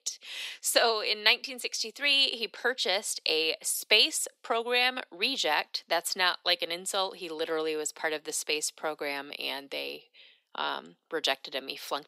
So in 1963, he purchased a space program reject. That's not like an insult. He literally was part of the space program and they um, rejected him. He